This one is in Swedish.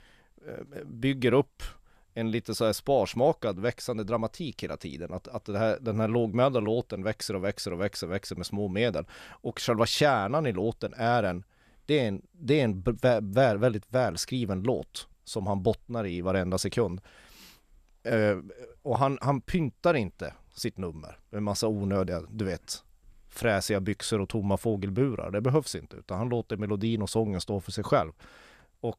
bygger upp en lite såhär sparsmakad växande dramatik hela tiden. Att, att det här, den här lågmälda låten växer och växer och växer och växer med små medel. Och själva kärnan i låten är en, det är en, det är en vä, vä, väldigt välskriven låt som han bottnar i varenda sekund. Uh, och han, han pyntar inte sitt nummer med massa onödiga, du vet, fräsiga byxor och tomma fågelburar. Det behövs inte utan han låter melodin och sången stå för sig själv.